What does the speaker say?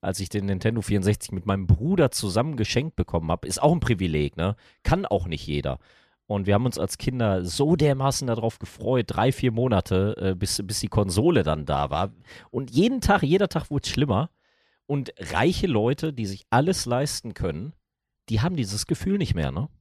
als ich den Nintendo 64 mit meinem Bruder zusammen geschenkt bekommen habe, ist auch ein Privileg, ne? Kann auch nicht jeder. Und wir haben uns als Kinder so dermaßen darauf gefreut, drei, vier Monate, äh, bis, bis die Konsole dann da war. Und jeden Tag, jeder Tag wurde es schlimmer. Und reiche Leute, die sich alles leisten können, die haben dieses Gefühl nicht mehr, ne?